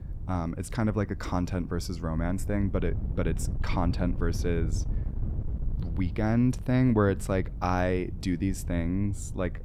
Um, it's kind of like a content versus romance thing, but it but it's content versus weekend thing where it's like I do these things like